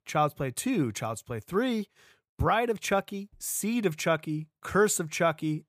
Child's Play 2, Child's Play 3, Bride of Chucky, Seed of Chucky, Curse of Chucky,